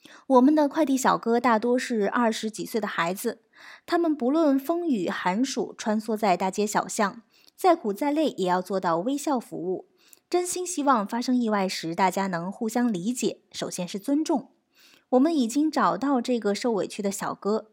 我们的快递小哥大多是二十几岁的孩子。”他们不论风雨寒暑，穿梭在大街小巷，再苦再累也要做到微笑服务。真心希望发生意外时，大家能互相理解，首先是尊重。我们已经找到这个受委屈的小哥